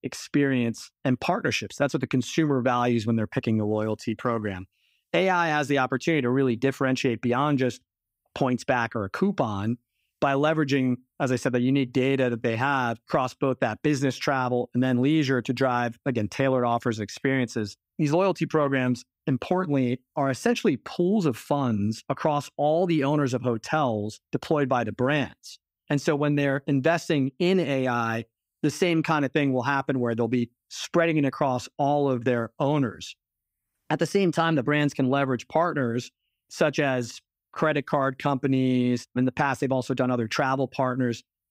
experience and partnerships. That's what the consumer values when they're picking a loyalty program. AI has the opportunity to really differentiate beyond just points back or a coupon by leveraging, as I said, the unique data that they have across both that business travel and then leisure to drive, again, tailored offers and experiences. These loyalty programs, importantly, are essentially pools of funds across all the owners of hotels deployed by the brands. And so when they're investing in AI, the same kind of thing will happen where they'll be spreading it across all of their owners. At the same time, the brands can leverage partners such as credit card companies. In the past, they've also done other travel partners